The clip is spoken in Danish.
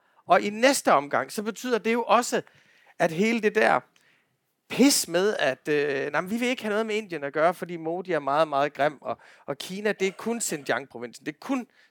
Og i næste omgang, så betyder det jo også, at hele det der pis med, at øh, nej, men vi vil ikke have noget med Indien at gøre, fordi Modi er meget, meget grim, og, og Kina, det er kun xinjiang provinsen det er kun